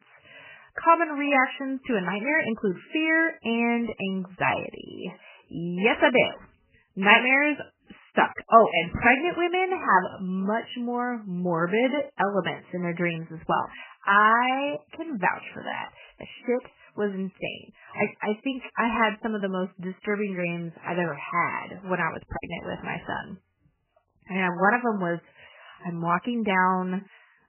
common reactions to a nightmare include fear and anxiety yes i do nightmares Suck. Oh, and pregnant women have much more morbid elements in their dreams as well. I can vouch for that. The shit was insane. I, I think I had some of the most disturbing dreams I've ever had when I was pregnant with my son. I mean, I, one of them was I'm walking down.